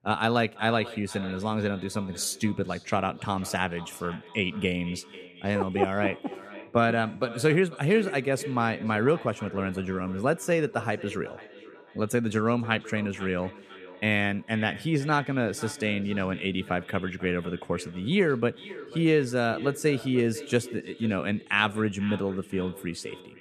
Uh, I like I like Houston, and as long as they don't do something stupid like trot out Tom Savage for eight games, I think it'll be all right. But um but so here's here's I guess my my real question with Lorenzo Jerome is: Let's say that the hype is real. Let's say the Jerome hype train is real. And, and that he's not going to sustain, you know, an 85 coverage grade over the course of the year, but he is, uh, let's say he is just, you know, an average middle of the field free safety